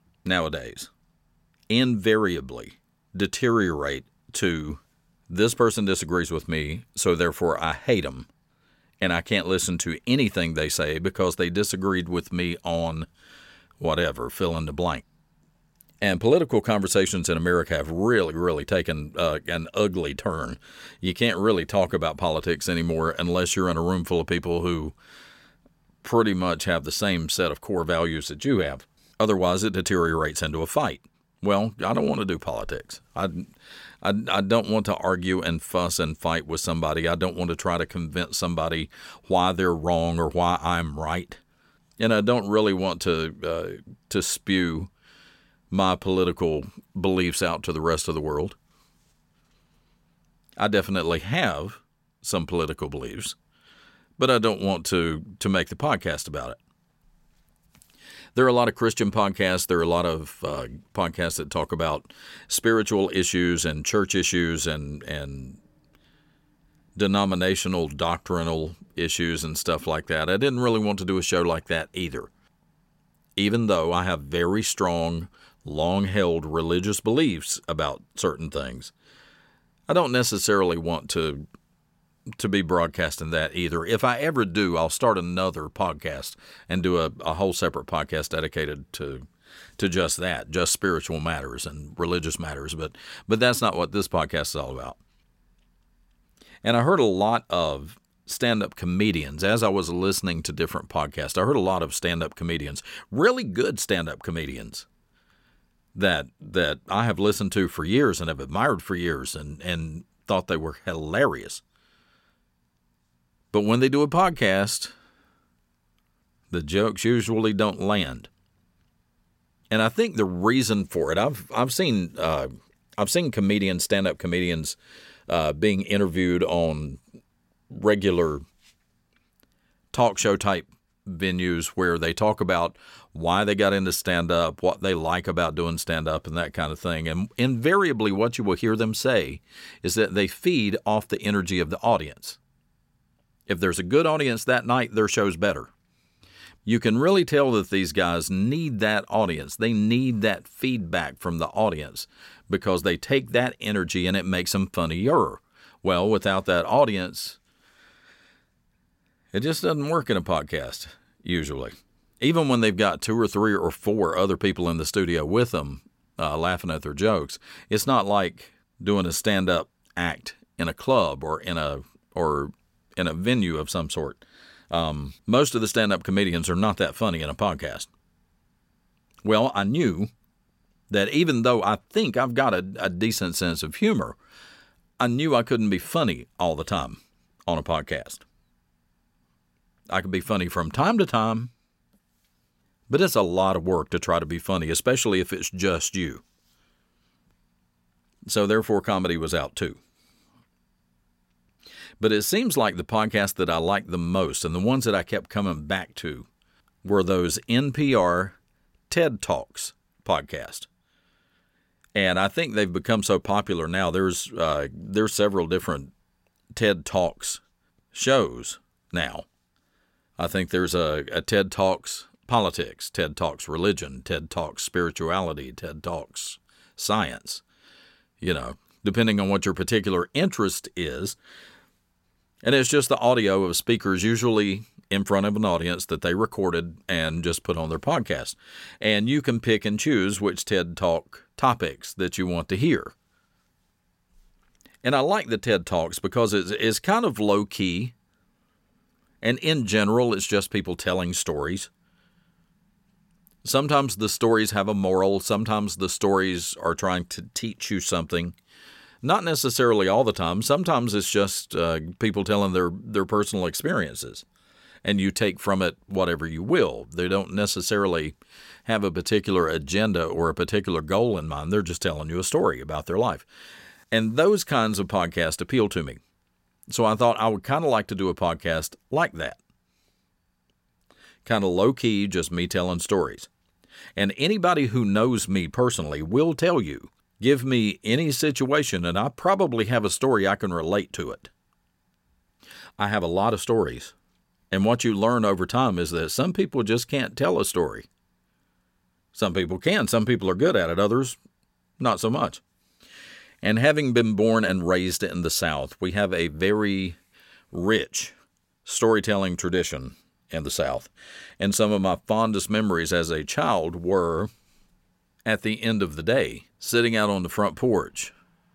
nowadays invariably deteriorate to. This person disagrees with me, so therefore I hate them. And I can't listen to anything they say because they disagreed with me on whatever, fill in the blank. And political conversations in America have really, really taken uh, an ugly turn. You can't really talk about politics anymore unless you're in a room full of people who pretty much have the same set of core values that you have. Otherwise, it deteriorates into a fight. Well, I don't want to do politics. I, I, I don't want to argue and fuss and fight with somebody. I don't want to try to convince somebody why they're wrong or why I'm right, and I don't really want to uh, to spew my political beliefs out to the rest of the world. I definitely have some political beliefs, but I don't want to, to make the podcast about it. There are a lot of Christian podcasts. There are a lot of uh, podcasts that talk about spiritual issues and church issues and and denominational doctrinal issues and stuff like that. I didn't really want to do a show like that either, even though I have very strong, long-held religious beliefs about certain things. I don't necessarily want to to be broadcasting that either. If I ever do, I'll start another podcast and do a, a whole separate podcast dedicated to to just that, just spiritual matters and religious matters, but but that's not what this podcast is all about. And I heard a lot of stand-up comedians as I was listening to different podcasts. I heard a lot of stand up comedians, really good stand-up comedians, that that I have listened to for years and have admired for years and and thought they were hilarious. But when they do a podcast, the jokes usually don't land. And I think the reason for it, I've I've seen, uh, I've seen comedians, stand up comedians, uh, being interviewed on regular talk show type venues where they talk about why they got into stand up, what they like about doing stand up, and that kind of thing. And invariably, what you will hear them say is that they feed off the energy of the audience. If there's a good audience that night, their show's better. You can really tell that these guys need that audience. They need that feedback from the audience because they take that energy and it makes them funnier. Well, without that audience, it just doesn't work in a podcast usually. Even when they've got two or three or four other people in the studio with them uh, laughing at their jokes, it's not like doing a stand-up act in a club or in a or. In a venue of some sort. Um, most of the stand up comedians are not that funny in a podcast. Well, I knew that even though I think I've got a, a decent sense of humor, I knew I couldn't be funny all the time on a podcast. I could be funny from time to time, but it's a lot of work to try to be funny, especially if it's just you. So, therefore, comedy was out too. But it seems like the podcast that I like the most, and the ones that I kept coming back to, were those NPR TED Talks podcast. And I think they've become so popular now. There's uh, there's several different TED Talks shows now. I think there's a, a TED Talks Politics, TED Talks Religion, TED Talks Spirituality, TED Talks Science. You know, depending on what your particular interest is. And it's just the audio of speakers, usually in front of an audience that they recorded and just put on their podcast. And you can pick and choose which TED Talk topics that you want to hear. And I like the TED Talks because it's kind of low key. And in general, it's just people telling stories. Sometimes the stories have a moral, sometimes the stories are trying to teach you something. Not necessarily all the time. Sometimes it's just uh, people telling their, their personal experiences, and you take from it whatever you will. They don't necessarily have a particular agenda or a particular goal in mind. They're just telling you a story about their life. And those kinds of podcasts appeal to me. So I thought I would kind of like to do a podcast like that kind of low key, just me telling stories. And anybody who knows me personally will tell you. Give me any situation, and I probably have a story I can relate to it. I have a lot of stories. And what you learn over time is that some people just can't tell a story. Some people can. Some people are good at it. Others, not so much. And having been born and raised in the South, we have a very rich storytelling tradition in the South. And some of my fondest memories as a child were. At the end of the day, sitting out on the front porch